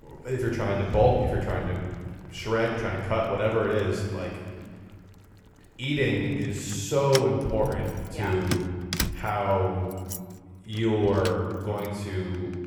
if you're trying to bulk, if you're trying to shred, trying to cut, whatever it is, like eating is so important to yeah. how. You're going to